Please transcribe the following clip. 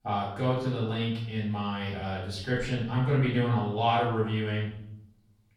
uh, go to the link in my uh, description. I'm going to be doing a lot of reviewing